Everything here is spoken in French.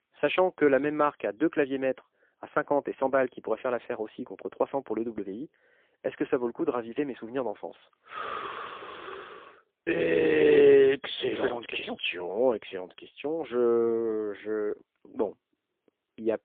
Sachant que la même marque a deux claviers-mètres à 50 et 100 balles qui pourraient faire l'affaire aussi contre 300 pour l'EWI, est-ce que ça vaut le coup de raviver mes souvenirs d'enfance? Excellente, excellente question, question Excellente question, je, je... Bon, il y a